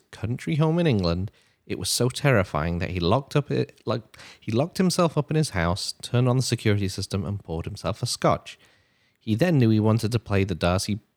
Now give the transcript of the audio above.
country home in England, it was so terrifying that he locked up it like he locked himself up in his house, turned on the security system, and poured himself a scotch. He then knew he wanted to play the Darcy